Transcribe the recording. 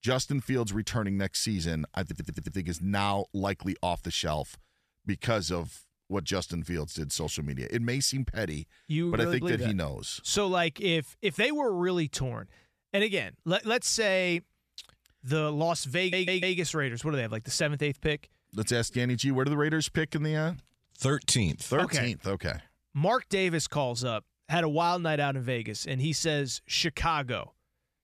justin fields returning next season i think is now likely off the shelf because of what justin fields did social media it may seem petty you but really i think that, that he knows so like if if they were really torn and again let, let's say the las vegas raiders what do they have like the seventh eighth pick Let's ask Danny G. where do the Raiders pick in the end? thirteenth. Thirteenth, okay. Mark Davis calls up, had a wild night out in Vegas, and he says, Chicago.